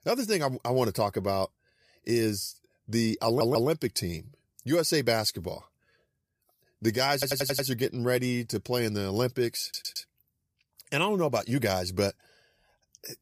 another thing i, I want to talk about is the olympic team usa basketball the guys are getting ready to play in the olympics and i don't know about you guys but